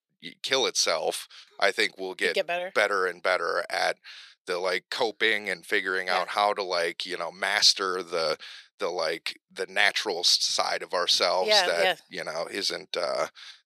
kill itself, I think we'll get, get better. better and better at the like coping and figuring yeah. out how to like you know master the the like the natural side of ourselves yeah, that yeah. you know isn't uh,